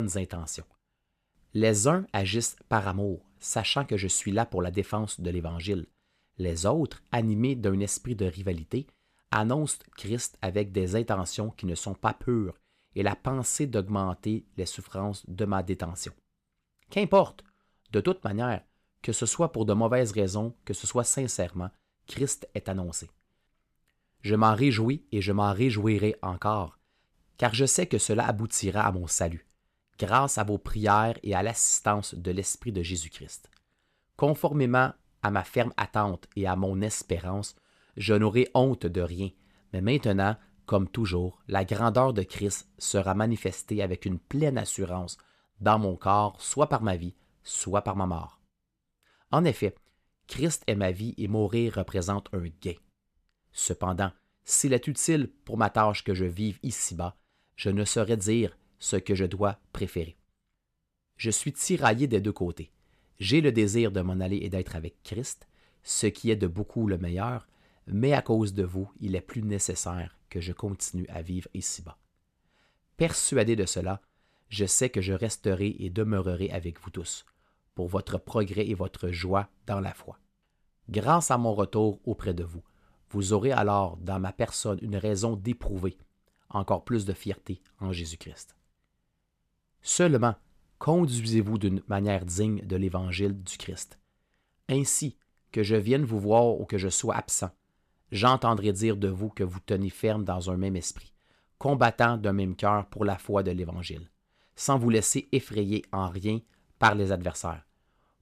intentions. Les uns agissent par amour, sachant que je suis là pour la défense de l'Évangile. Les autres, animés d'un esprit de rivalité, annoncent Christ avec des intentions qui ne sont pas pures et la pensée d'augmenter les souffrances de ma détention. Qu'importe, de toute manière, que ce soit pour de mauvaises raisons, que ce soit sincèrement, Christ est annoncé. Je m'en réjouis et je m'en réjouirai encore, car je sais que cela aboutira à mon salut grâce à vos prières et à l'assistance de l'Esprit de Jésus-Christ. Conformément à ma ferme attente et à mon espérance, je n'aurai honte de rien, mais maintenant, comme toujours, la grandeur de Christ sera manifestée avec une pleine assurance dans mon corps, soit par ma vie, soit par ma mort. En effet, Christ est ma vie et mourir représente un gain. Cependant, s'il est utile pour ma tâche que je vive ici-bas, je ne saurais dire ce que je dois préférer. Je suis tiraillé des deux côtés. J'ai le désir de m'en aller et d'être avec Christ, ce qui est de beaucoup le meilleur, mais à cause de vous, il est plus nécessaire que je continue à vivre ici-bas. Persuadé de cela, je sais que je resterai et demeurerai avec vous tous, pour votre progrès et votre joie dans la foi. Grâce à mon retour auprès de vous, vous aurez alors dans ma personne une raison d'éprouver encore plus de fierté en Jésus-Christ. Seulement, conduisez-vous d'une manière digne de l'Évangile du Christ. Ainsi, que je vienne vous voir ou que je sois absent, j'entendrai dire de vous que vous tenez ferme dans un même esprit, combattant d'un même cœur pour la foi de l'Évangile, sans vous laisser effrayer en rien par les adversaires.